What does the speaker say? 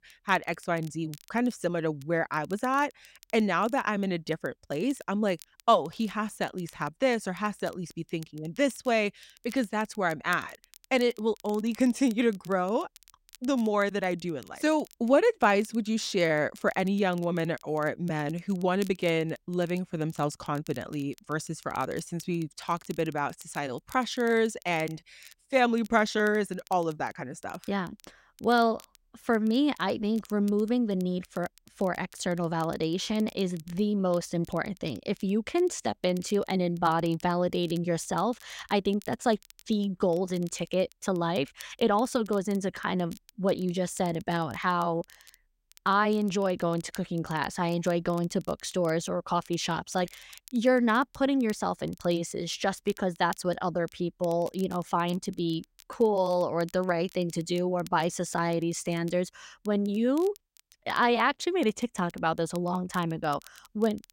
had X, Y, and Z kind of similar to where I was at. And now that I'm in a different place, I'm like, oh, he has to at least have this or has to at least be thinking in this way because that's where I'm at. And it will only continue to grow. The more that I do in life. So, what advice would you share for any young woman or men who want to begin living for themselves confidently versus for others? Since we've talked a bit about societal pressures and family pressures and all of that kind of stuff. Yeah. Well, for me, I think removing the need for, for external validation is the most important thing. If you can step into and embody validating yourself, I think that's like. The golden ticket to life. It also goes into kind of what you just said about how I enjoy going to cooking class. I enjoy going to bookstores or coffee shops. Like you're not putting yourself in places just because that's what other people, you know, find to be cool or the right thing to do or by society standards. When you, I actually made a TikTok about this a long time ago. When,